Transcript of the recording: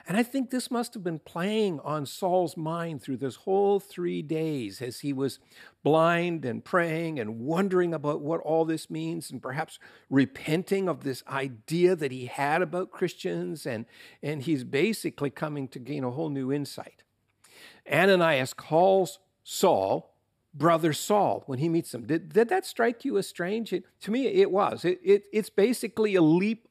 And I think this must have been playing on Saul's mind through this whole three days as he was blind and praying and wondering. About what all this means, and perhaps repenting of this idea that he had about Christians, and, and he's basically coming to gain a whole new insight. Ananias calls Saul Brother Saul when he meets him. Did, did that strike you as strange? It, to me, it was. It, it, it's basically a leap